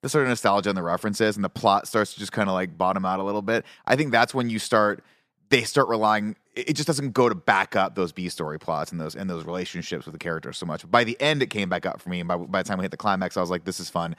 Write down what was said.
the sort of nostalgia and the references and the plot starts to just kind of like bottom out a little bit. I think that's when you start, they start relying. It just doesn't go to back up those B story plots and those, and those relationships with the characters so much. But by the end, it came back up for me. And by, by the time we hit the climax, I was like, this is fun.